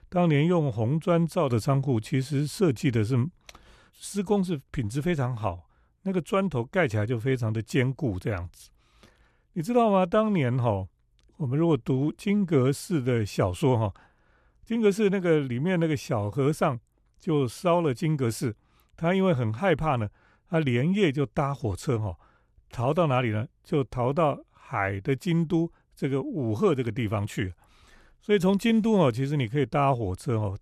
当年用红砖造的仓库，其实设计的是施工是品质非常好，那个砖头盖起来就非常的坚固。这样子，你知道吗？当年哈，我们如果读金阁寺的小说哈，金阁寺那个里面那个小和尚就烧了金阁寺，他因为很害怕呢，他连夜就搭火车哈逃到哪里呢？就逃到。海的京都，这个武贺这个地方去，所以从京都哦，其实你可以搭火车哦